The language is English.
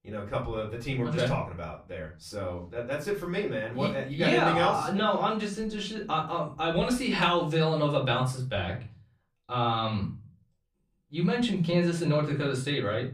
You know, a couple of the team we we're okay. just talking about there. So that, that's it for me, man. What you, you got? Yeah, anything else? Uh, no, I'm just interested. I um, I want to see how Villanova bounces back. Um, you mentioned Kansas and North Dakota State, right?